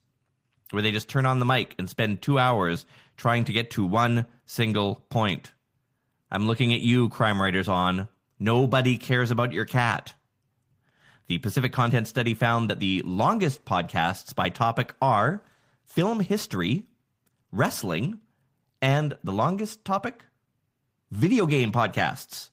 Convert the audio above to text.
where they just turn on the mic and spend two hours trying to get to one single point i'm looking at you crime writers on nobody cares about your cat the pacific content study found that the longest podcasts by topic are film history wrestling and the longest topic video game podcasts